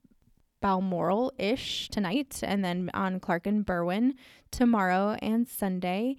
Balmoral ish tonight, and then on Clark and Berwin tomorrow and Sunday.